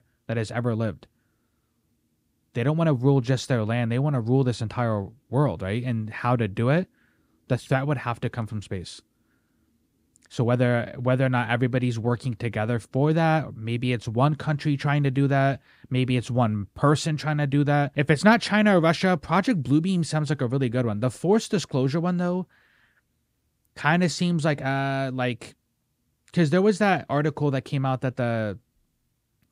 that has ever lived. They don't want to rule just their land. They want to rule this entire world, right? And how to do it? The threat would have to come from space. So whether whether or not everybody's working together for that, maybe it's one country trying to do that, maybe it's one person trying to do that. If it's not China or Russia, Project Bluebeam sounds like a really good one. The forced disclosure one though, kind of seems like uh like, because there was that article that came out that the